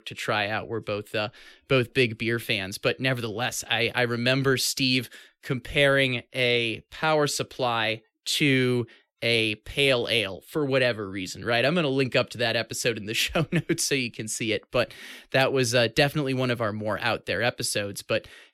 to try out we're both uh both big beer fans but nevertheless i i remember Steve comparing a power supply to a pale ale for whatever reason right i'm going to link up to that episode in the show notes so you can see it but that was uh, definitely one of our more out there episodes but